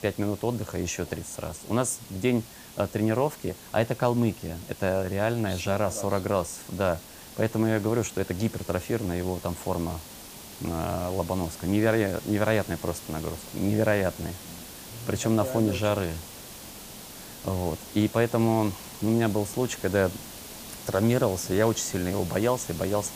пять минут отдыха еще 30 раз у нас в день тренировки а это калмыки это реальная жара градусов. 40 градусов да. да поэтому я говорю что это гипертрофирная его там форма э, лабоновская невероятная просто нагрузки невероятные причем на фоне жары вот и поэтому у меня был случай когда травмировался, я очень сильно его боялся, и боялся